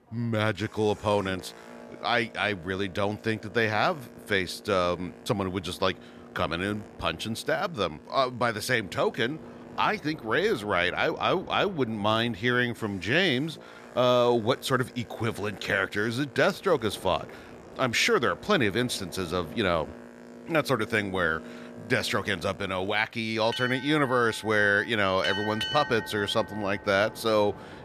magical opponents, I I really don't think that they have faced um, someone who would just like come in and punch and stab them. Uh, by the same token, I think Ray is right. I, I I wouldn't mind hearing from James uh what sort of equivalent characters a Deathstroke has fought. I'm sure there are plenty of instances of, you know. That sort of thing, where Deathstroke ends up in a wacky alternate universe where you know everyone's puppets or something like that. So